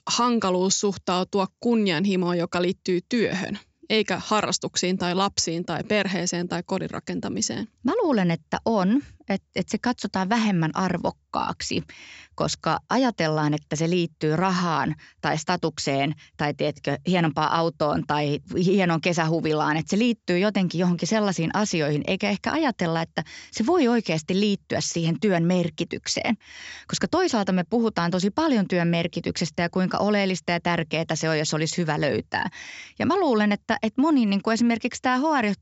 hankaluus suhtautua kunnianhimoon, joka liittyy työhön? Eikä harrastuksiin tai lapsiin tai perheeseen tai kodin rakentamiseen. Mä luulen että on että et se katsotaan vähemmän arvokkaaksi, koska ajatellaan, että se liittyy rahaan tai statukseen tai tietkö hienompaan autoon tai hienon kesähuvilaan. Että se liittyy jotenkin johonkin sellaisiin asioihin, eikä ehkä ajatella, että se voi oikeasti liittyä siihen työn merkitykseen. Koska toisaalta me puhutaan tosi paljon työn merkityksestä ja kuinka oleellista ja tärkeää se on, jos olisi hyvä löytää. Ja mä luulen, että, et moni niin kuin esimerkiksi tämä hr